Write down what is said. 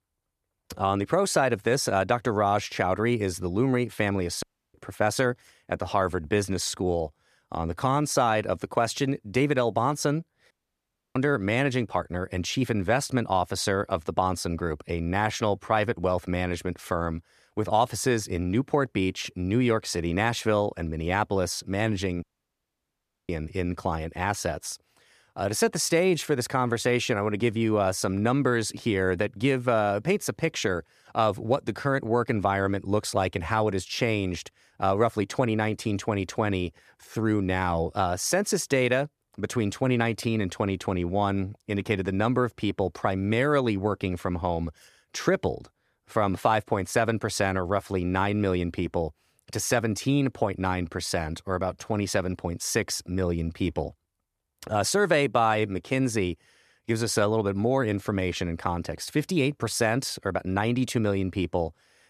On the pro side of this, uh, Dr. Raj Chowdhury is the Loomery Family Associate Professor at the Harvard Business School. On the con side of the question, David L. Bonson founder, managing partner, and chief investment officer of the Bonson Group, a national private wealth management firm. With offices in Newport Beach, New York City, Nashville, and Minneapolis, managing billion in client assets, uh, to set the stage for this conversation, I want to give you uh, some numbers here that give uh, paints a picture of what the current work environment looks like and how it has changed, uh, roughly 2019-2020 through now. Uh, census data between 2019 and 2021 indicated the number of people primarily working from home tripled. From 5.7%, or roughly 9 million people, to 17.9%, or about 27.6 million people. A survey by McKinsey gives us a little bit more information and context. 58%, or about 92 million people,